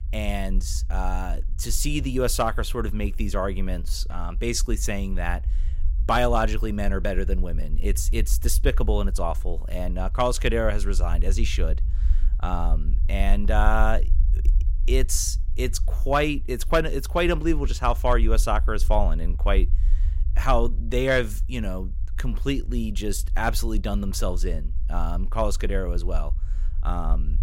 and uh, to see the U.S. soccer sort of make these arguments, um, basically saying that biologically men are better than women, it's it's despicable and it's awful. And uh, Carlos Cadera has resigned as he should. Um and uh, it's it's quite it's quite it's quite unbelievable just how far U.S. soccer has fallen and quite how they have you know completely just absolutely done themselves in um, Carlos Cadero as well um,